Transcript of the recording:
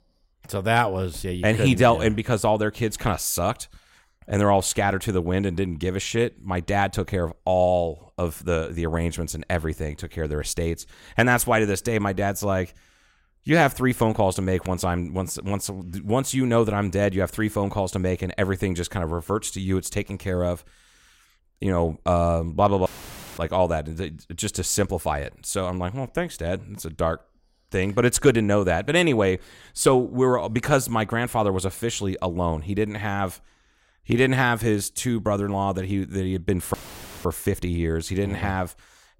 so that was yeah you and he dealt yeah. and because all their kids kind of sucked and they're all scattered to the wind and didn't give a shit my dad took care of all of the the arrangements and everything took care of their estates and that's why to this day my dad's like you have three phone calls to make. Once I'm once once once you know that I'm dead, you have three phone calls to make, and everything just kind of reverts to you. It's taken care of, you know. Uh, blah blah blah Like all that, just to simplify it. So I'm like, well, thanks, Dad. It's a dark thing, but it's good to know that. But anyway, so we we're because my grandfather was officially alone. He didn't have he didn't have his two brother in law that he that he had been friends for fifty years. He didn't have.